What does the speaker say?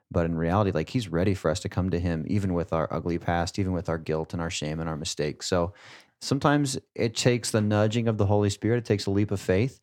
but in reality like he's ready for us to come to him even with our ugly past even with our guilt and our shame and our mistakes so sometimes it takes the nudging of the holy spirit it takes a leap of faith